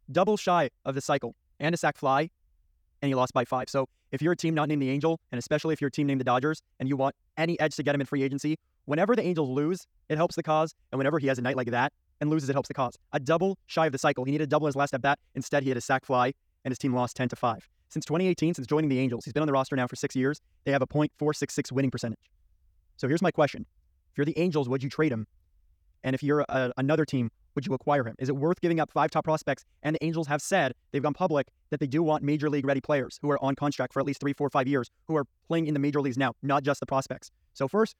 double shy of the cycle and a sack fly, and he lost by five. So if you're a team not named the Angel, and especially if you're a team named the Dodgers, and you want any edge to get him in free agency, whenever the Angels lose, it helps the cause. And whenever he has a night like that, and loses it helps the cause a double shy of the cycle he needed a double in his last at bat instead he had a sack fly and his team lost 10 to 5 since 2018 since joining the angels he's been on the roster now for six years they have a 0.466 winning percentage so here's my question if you're the angels would you trade him and if you're a, another team would you acquire him is it worth giving up five top prospects and the Angels have said they've gone public that they do want major league ready players who are on contract for at least three, four, five years who are playing in the major leagues now, not just the prospects. So first,